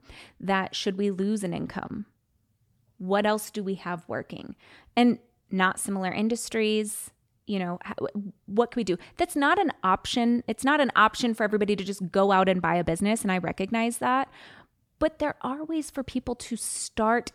That should we lose an income? What else do we have working? And not similar industries, you know, what can we do? That's not an option. It's not an option for everybody to just go out and buy a business and I recognize that. But there are ways for people to start